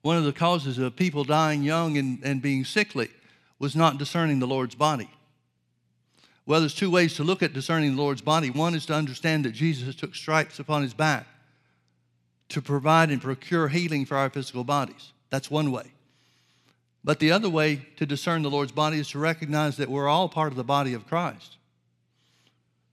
one of the causes of people dying young and, and being sickly. Was not discerning the Lord's body. Well, there's two ways to look at discerning the Lord's body. One is to understand that Jesus took stripes upon his back to provide and procure healing for our physical bodies. That's one way. But the other way to discern the Lord's body is to recognize that we're all part of the body of Christ.